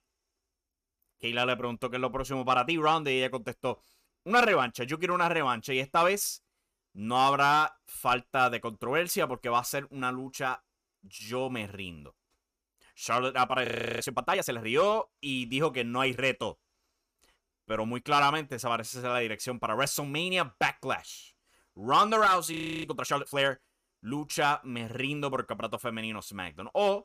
Kayla le preguntó, ¿qué es lo próximo para ti, round Y ella contestó, una revancha. Yo quiero una revancha y esta vez no habrá falta de controversia porque va a ser una lucha, yo me rindo. Charlotte apareció en pantalla, se le rió y dijo que no hay reto. Pero muy claramente esa parece ser la dirección para WrestleMania Backlash. Ronda Rousey contra Charlotte Flair. Lucha me rindo por caprato femenino SmackDown. O